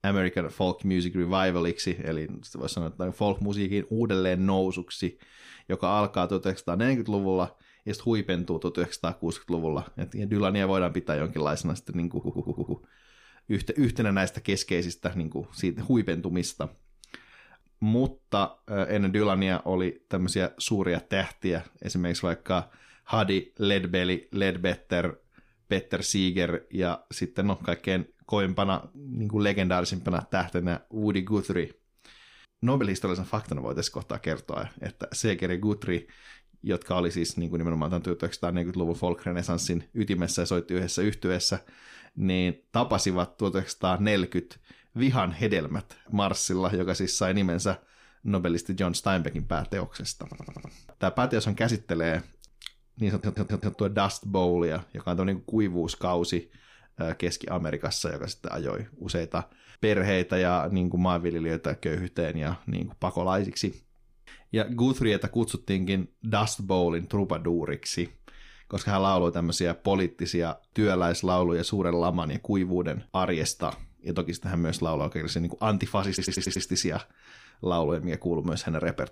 American Folk Music Revivaliksi, eli sitä voisi sanoa, että folk musiikin uudelleen nousuksi, joka alkaa 1940-luvulla ja sitten huipentuu 1960-luvulla. Et, ja Dylania voidaan pitää jonkinlaisena sitten niinku yhtä, yhtenä näistä keskeisistä niinku siitä huipentumista. Mutta ennen Dylania oli tämmöisiä suuria tähtiä, esimerkiksi vaikka Hadi, Ledbelly, Ledbetter. Peter Seeger ja sitten no kaikkein koimpana, niin kuin legendaarisimpana tähtenä Woody Guthrie. Nobelhistoriallisen faktana voitaisiin kohtaa kertoa, että Seeger ja Guthrie, jotka oli siis niin nimenomaan tämän 1940-luvun Folk-Renessanssin ytimessä ja soitti yhdessä yhtyessä, niin tapasivat 1940 vihan hedelmät Marsilla, joka siis sai nimensä Nobelisti John Steinbeckin pääteoksesta. Tämä päätös on käsittelee niin sanottua Dust Bowlia, joka on tämmöinen kuivuuskausi Keski-Amerikassa, joka sitten ajoi useita perheitä ja niin kuin maanviljelijöitä köyhyyteen ja niin kuin pakolaisiksi. Ja Guthrieä kutsuttiinkin Dust Bowlin trupaduuriksi, koska hän lauloi tämmöisiä poliittisia työläislauluja suuren laman ja kuivuuden arjesta. Ja toki sitten hän myös lauloi oikeasti niin kuin antifasistisia lauluja, mikä kuuluu myös hänen